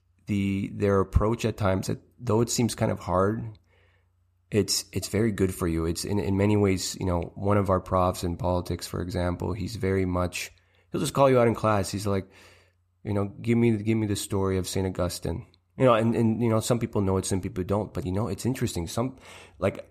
the their approach at times that though it seems kind of hard it's it's very good for you it's in in many ways you know one of our profs in politics for example he's very much he'll just call you out in class he's like you know, give me give me the story of Saint Augustine. You know, and and you know, some people know it, some people don't. But you know, it's interesting. Some like